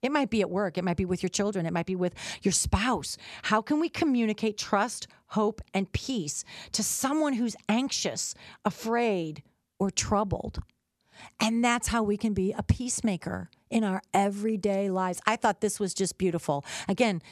It might be at work, it might be with your children, it might be with your spouse. How can we communicate trust, hope, and peace to someone who's anxious, afraid, or troubled? And that's how we can be a peacemaker in our everyday lives. I thought this was just beautiful. Again,